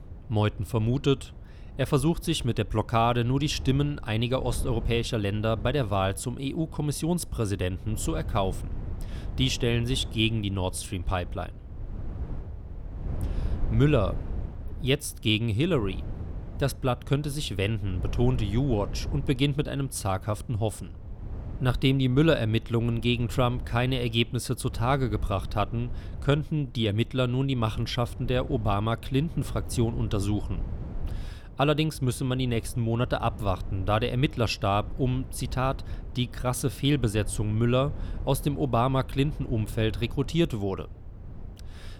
Meuten vermutet, er versucht sich mit der Blockade nur die Stimmen einiger osteuropäischer Länder bei der Wahl zum EU-Kommissionspräsidenten zu erkaufen. Die stellen sich gegen die Nord Stream Pipeline. Müller. Jetzt gegen Hillary. Das Blatt könnte sich wenden, betonte UWATCH und beginnt mit einem zaghaften Hoffen. Nachdem die Müller Ermittlungen gegen Trump keine Ergebnisse zutage gebracht hatten, könnten die Ermittler nun die Machenschaften der Obama-Clinton-Fraktion untersuchen. Allerdings müsse man die nächsten Monate abwarten, da der Ermittlerstab um Zitat die krasse Fehlbesetzung Müller aus dem Obama-Clinton-Umfeld rekrutiert wurde.